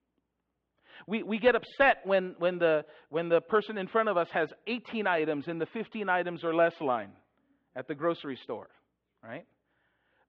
we We get upset when, when, the, when the person in front of us has eighteen items in the 15 items or less line at the grocery store right